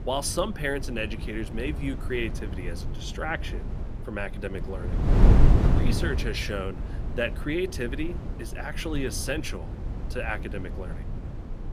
While some parents and educators may view creativity as a distraction from academic learning, research has shown that creativity is actually essential. To academic learning.